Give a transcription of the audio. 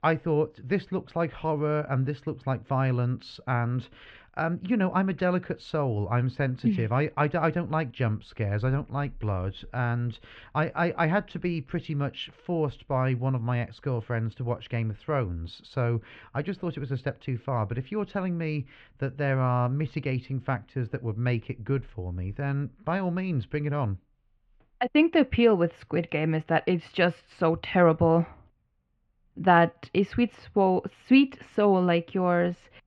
I thought this looks like horror, and this looks like violence, and. Um, you know, I'm a delicate soul. I'm sensitive. I, I, I don't like jump scares. I don't like blood. And I, I, I had to be pretty much forced by one of my ex girlfriends to watch Game of Thrones. So I just thought it was a step too far. But if you're telling me that there are mitigating factors that would make it good for me, then by all means, bring it on. I think the appeal with Squid Game is that it's just so terrible that a sweet, sw- sweet soul like yours.